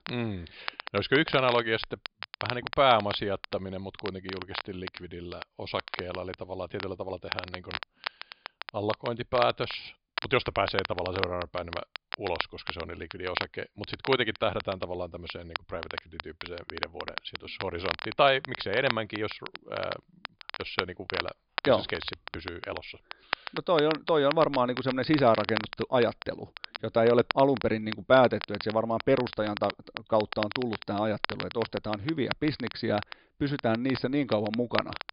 Mm. No, yksi analogia sitten vähän niin kuin pääomasijattaminen, mutta kuitenkin julkisesti likvidillä osakkeella, eli tavallaan tietyllä tavalla tehdään niin kuin allokointipäätös, mutta josta pääsee tavallaan seuraavana päin, niin mä ulos, koska se on niin likvidi osake, mutta sitten kuitenkin tähdätään tavallaan tämmöiseen niin private equity-tyyppiseen viiden vuoden sijoitushorisonttiin, tai miksei enemmänkin, jos, ää, jos se niin vielä case pysyy elossa. No toi on, toi on varmaan niin semmoinen sisäänrakennuttu ajattelu, jota ei ole alun perin niinku päätetty, että se varmaan perustajan ta- kautta on tullut tämä ajattelu, että ostetaan hyviä bisneksiä, pysytään niissä niin kauan mukana